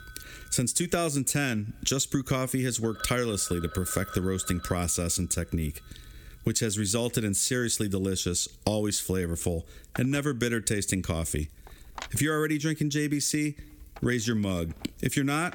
since 2010 just brew coffee has worked tirelessly to perfect the roasting process and technique which has resulted in seriously delicious always flavorful and never bitter tasting coffee if you're already drinking jbc raise your mug if you're not